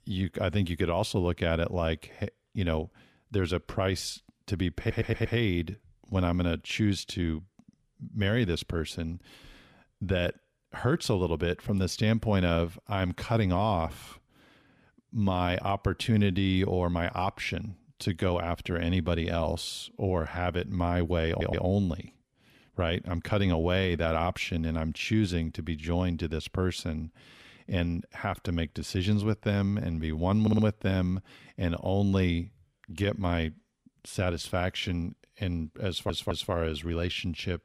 you I think you could also look at it like you know there's a price to be paid when I'm going to choose to marry this person, that hurts a little bit from the standpoint of I'm cutting off my opportunity or my option to go after anybody else or have it my way only, right? I'm cutting away that option and I'm choosing to be joined to this person and have to make decisions with them and be one with them and only get my satisfaction. And as far as relationship